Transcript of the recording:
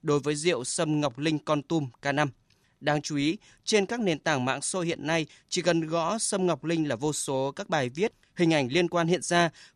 đối với rượu sâm Ngọc Linh Con Tum K5. Đáng chú ý, trên các nền tảng mạng xã hiện nay, chỉ cần gõ sâm Ngọc Linh là vô số các bài viết, hình ảnh liên quan hiện ra